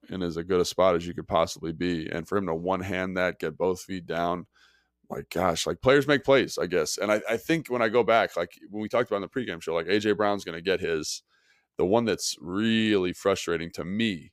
in as good a spot as you could possibly be, and for him to one hand that, get both feet down, my gosh, like players make plays, I guess. And I, I think when I go back, like when we talked about in the pregame show, like AJ Brown's going to get his the one that's really frustrating to me.